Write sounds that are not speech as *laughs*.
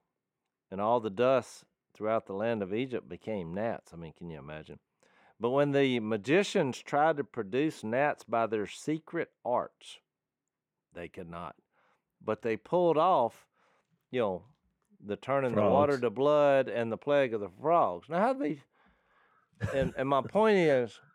and all the dust throughout the land of egypt became gnats i mean can you imagine. But when the magicians tried to produce gnats by their secret arts, they could not. But they pulled off, you know, the turning frogs. the water to blood and the plague of the frogs. Now, how do they? And, and my *laughs* point is,